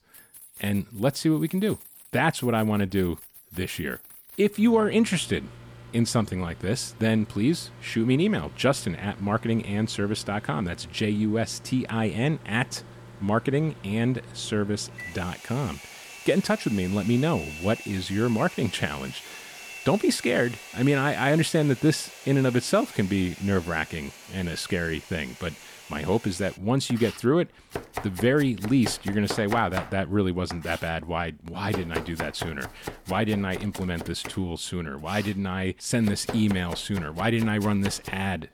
And let's see what we can do. That's what I want to do this year. If you are interested in something like this, then please shoot me an email Justin at marketingandservice.com. That's J U S T I N at marketingandservice.com. Get in touch with me and let me know what is your marketing challenge. Don't be scared. I mean, I, I understand that this in and of itself can be nerve wracking and a scary thing, but my hope is that once you get through it, the very least, you're going to say, wow, that, that really wasn't that bad. Why, why didn't I do that sooner? Why didn't I implement this tool sooner? Why didn't I send this email sooner? Why didn't I run this ad